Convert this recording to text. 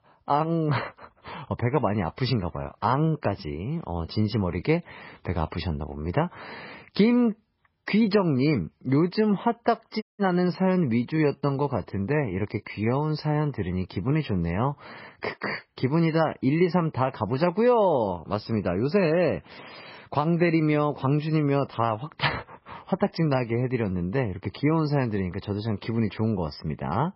앙. 어, 배가 많이 아프신가 봐요. 앙까지. 어, 진심 어리게 배가 아프셨나 봅니다. 김귀정님, 요즘 화딱지 나는 사연 위주였던 것 같은데, 이렇게 귀여운 사연 들으니 기분이 좋네요. 크크, 기분이다. 1, 2, 3다 가보자구요. 맞습니다. 요새 광대리며 광준이며 다확 다. 확다 화딱지 나게 해드렸는데, 이렇게 귀여운 사연들이니까 저도 참 기분이 좋은 것 같습니다.